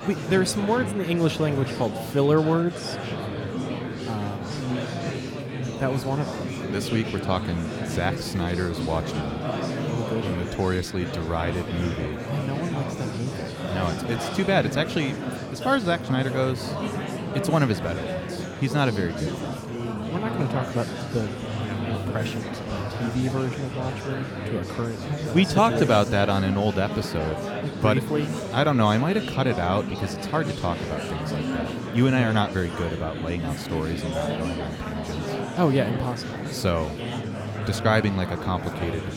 We, there are some words in the English language called filler words. Um, that was one of them. This week we're talking Zack Snyder's Watchmen. Oh, good. A notoriously derided movie. Yeah, no one likes that movie. No, it's it's too bad. It's actually, as far as Zack Snyder goes, it's one of his better ones. He's not a very good filmmaker. We're not going to talk about the you know more prescient uh, TV version of Watchmen to our current. We situation. talked about that on an old episode. Like but briefly. I, yeah. I don't know. I might have cut it out because it's hard to talk about things like that. You and yeah. I are not very good about laying out stories and not going on tangents. Oh yeah, impossible. So describing like a complicated